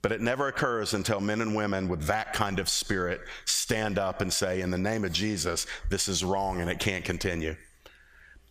but it never occurs until men and women with that kind of spirit stand up and say, In the name of Jesus, this is wrong and it can't continue.